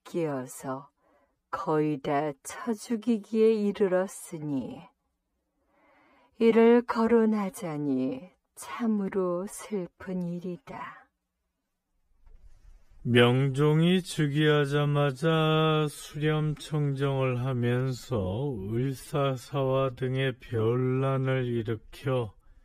거의 다 처죽이기에 이르렀으니 이를 거론하자니 참으로 슬픈 일이다. 명종이 즉위하자마자 수렴청정을 하면서 을사사화 등의 변란을 일으켜